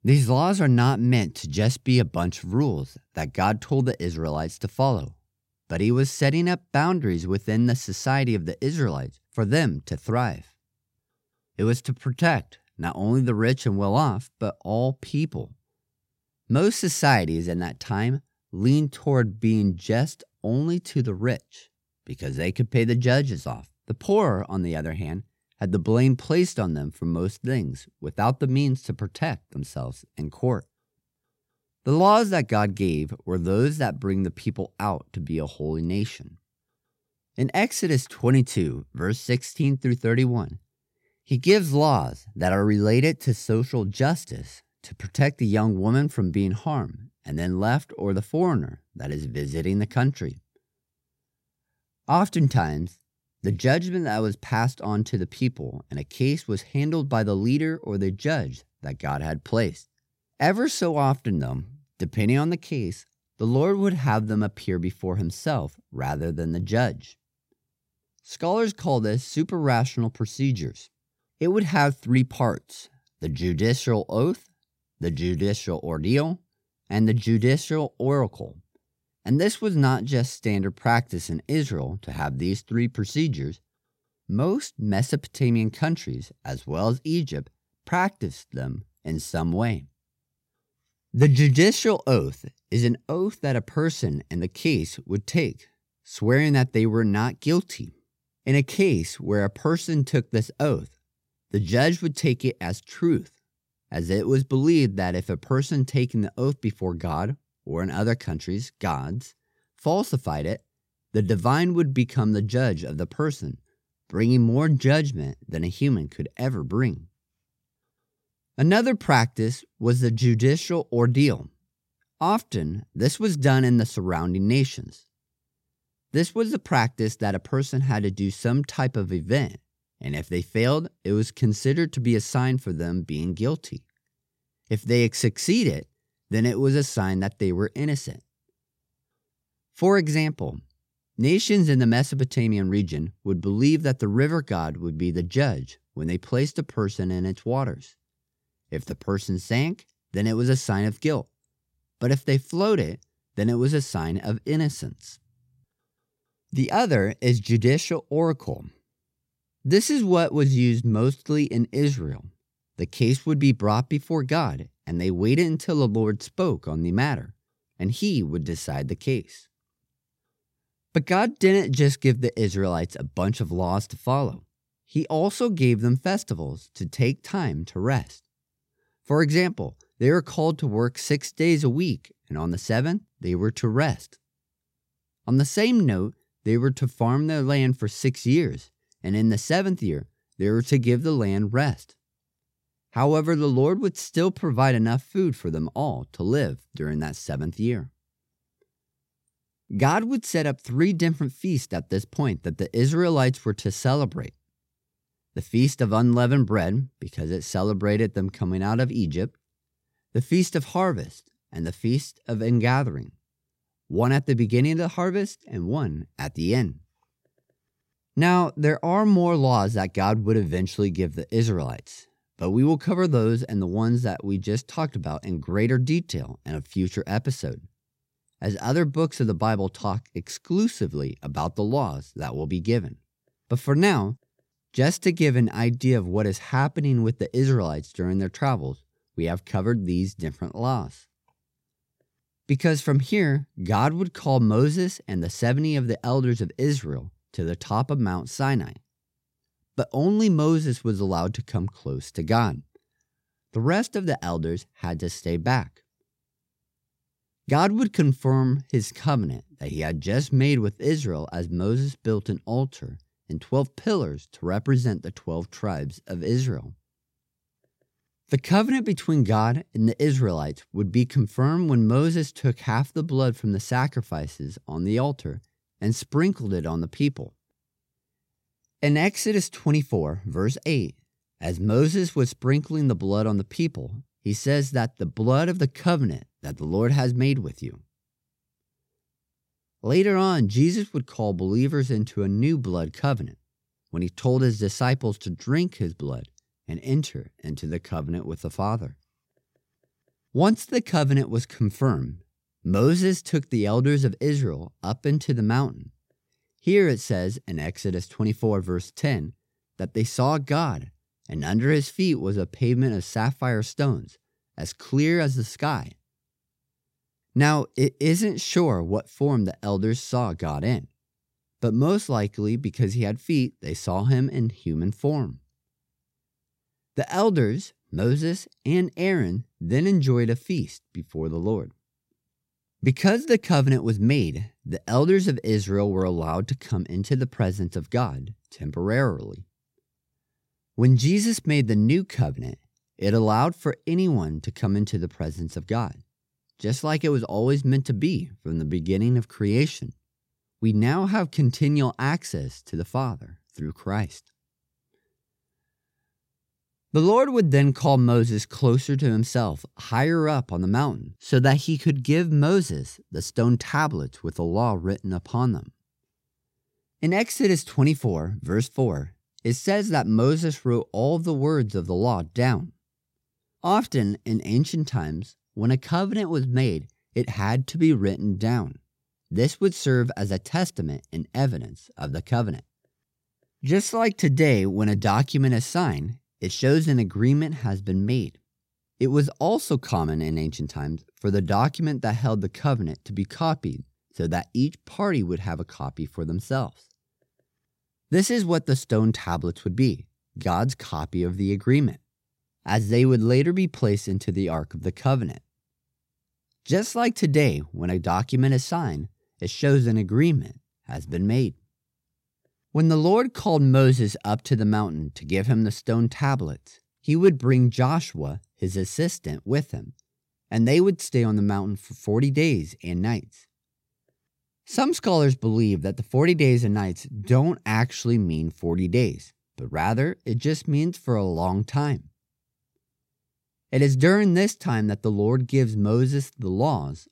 These laws are not meant to just be a bunch of rules that God told the Israelites to follow, but He was setting up boundaries within the society of the Israelites for them to thrive. It was to protect not only the rich and well off, but all people. Most societies in that time leaned toward being just only to the rich because they could pay the judges off. The poor, on the other hand, had the blame placed on them for most things without the means to protect themselves in court the laws that god gave were those that bring the people out to be a holy nation in exodus 22 verse 16 through 31 he gives laws that are related to social justice to protect the young woman from being harmed and then left or the foreigner that is visiting the country oftentimes the judgment that was passed on to the people and a case was handled by the leader or the judge that god had placed ever so often though depending on the case the lord would have them appear before himself rather than the judge. scholars call this super rational procedures it would have three parts the judicial oath the judicial ordeal and the judicial oracle. And this was not just standard practice in Israel to have these three procedures. Most Mesopotamian countries, as well as Egypt, practiced them in some way. The judicial oath is an oath that a person in the case would take, swearing that they were not guilty. In a case where a person took this oath, the judge would take it as truth, as it was believed that if a person taking the oath before God, or in other countries, gods falsified it, the divine would become the judge of the person, bringing more judgment than a human could ever bring. Another practice was the judicial ordeal. Often, this was done in the surrounding nations. This was a practice that a person had to do some type of event, and if they failed, it was considered to be a sign for them being guilty. If they succeeded, then it was a sign that they were innocent. For example, nations in the Mesopotamian region would believe that the river god would be the judge when they placed a person in its waters. If the person sank, then it was a sign of guilt. But if they floated, then it was a sign of innocence. The other is judicial oracle, this is what was used mostly in Israel. The case would be brought before God, and they waited until the Lord spoke on the matter, and He would decide the case. But God didn't just give the Israelites a bunch of laws to follow, He also gave them festivals to take time to rest. For example, they were called to work six days a week, and on the seventh, they were to rest. On the same note, they were to farm their land for six years, and in the seventh year, they were to give the land rest. However, the Lord would still provide enough food for them all to live during that seventh year. God would set up three different feasts at this point that the Israelites were to celebrate the Feast of Unleavened Bread, because it celebrated them coming out of Egypt, the Feast of Harvest, and the Feast of Ingathering, one at the beginning of the harvest and one at the end. Now, there are more laws that God would eventually give the Israelites. But we will cover those and the ones that we just talked about in greater detail in a future episode, as other books of the Bible talk exclusively about the laws that will be given. But for now, just to give an idea of what is happening with the Israelites during their travels, we have covered these different laws. Because from here, God would call Moses and the 70 of the elders of Israel to the top of Mount Sinai. But only Moses was allowed to come close to God. The rest of the elders had to stay back. God would confirm his covenant that he had just made with Israel as Moses built an altar and 12 pillars to represent the 12 tribes of Israel. The covenant between God and the Israelites would be confirmed when Moses took half the blood from the sacrifices on the altar and sprinkled it on the people. In Exodus 24, verse 8, as Moses was sprinkling the blood on the people, he says that the blood of the covenant that the Lord has made with you. Later on, Jesus would call believers into a new blood covenant when he told his disciples to drink his blood and enter into the covenant with the Father. Once the covenant was confirmed, Moses took the elders of Israel up into the mountain. Here it says in Exodus 24, verse 10, that they saw God, and under his feet was a pavement of sapphire stones, as clear as the sky. Now, it isn't sure what form the elders saw God in, but most likely because he had feet, they saw him in human form. The elders, Moses and Aaron, then enjoyed a feast before the Lord. Because the covenant was made, the elders of Israel were allowed to come into the presence of God temporarily. When Jesus made the new covenant, it allowed for anyone to come into the presence of God, just like it was always meant to be from the beginning of creation. We now have continual access to the Father through Christ. The Lord would then call Moses closer to himself, higher up on the mountain, so that he could give Moses the stone tablets with the law written upon them. In Exodus 24, verse 4, it says that Moses wrote all the words of the law down. Often in ancient times, when a covenant was made, it had to be written down. This would serve as a testament and evidence of the covenant. Just like today, when a document is signed, it shows an agreement has been made. It was also common in ancient times for the document that held the covenant to be copied so that each party would have a copy for themselves. This is what the stone tablets would be God's copy of the agreement, as they would later be placed into the Ark of the Covenant. Just like today, when a document is signed, it shows an agreement has been made. When the Lord called Moses up to the mountain to give him the stone tablets, he would bring Joshua, his assistant, with him, and they would stay on the mountain for 40 days and nights. Some scholars believe that the 40 days and nights don't actually mean 40 days, but rather it just means for a long time. It is during this time that the Lord gives Moses the laws